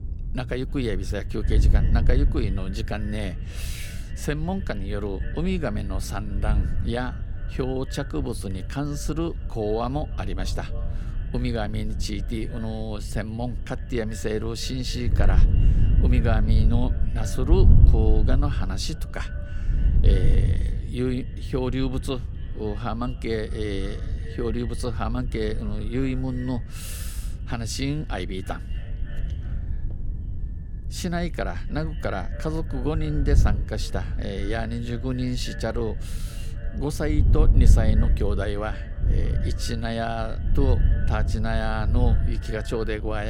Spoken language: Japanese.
中ゆくいや休憩時間中ゆくいの時間ね専門家によるウミガメの産卵や漂着物に関する講話もありましたウミガメについての専門家ってやみせる紳士からウミガメのなする講話の話とか、えー、漂流物ハーマン系漂流物ハーマン系遺物の話しんあいびーた市内から名古屋から家族5人で参加したや、えー、25人しちゃる5歳と2歳の兄弟は市納屋と立納屋の行きがちょうでごわ